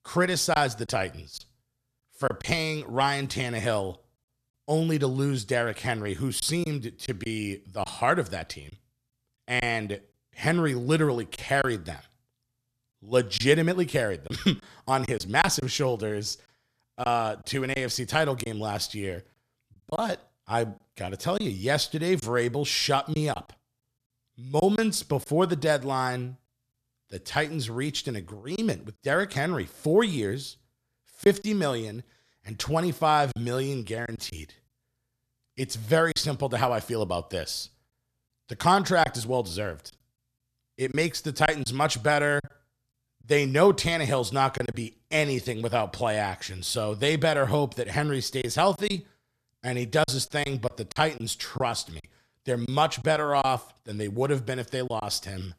criticized the Titans for paying Ryan Tannehill only to lose Derrick Henry, who seemed to be the heart of that team. And Henry literally carried them, legitimately carried them on his massive shoulders uh, to an AFC title game last year. But I got to tell you, yesterday, Vrabel shut me up. Moments before the deadline, the Titans reached an agreement with Derrick Henry. Four years, 50 million, and 25 million guaranteed. It's very simple to how I feel about this. The contract is well deserved. It makes the Titans much better. They know Tannehill's not going to be anything without play action. So they better hope that Henry stays healthy and he does his thing. But the Titans trust me. They're much better off than they would have been if they lost him.